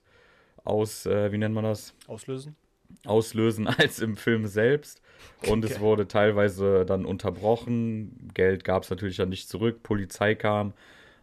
aus äh, wie nennt man das? Auslösen? auslösen als im Film selbst und okay. es wurde teilweise dann unterbrochen, Geld gab es natürlich dann nicht zurück, Polizei kam